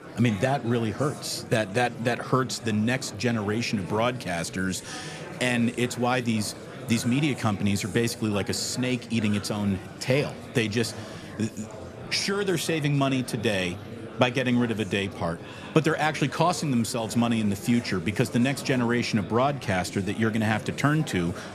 i mean that really hurts that that that hurts the next generation of broadcasters and it's why these these media companies are basically like a snake eating its own tail they just sure they're saving money today by getting rid of a day part but they're actually costing themselves money in the future because the next generation of broadcaster that you're going to have to turn to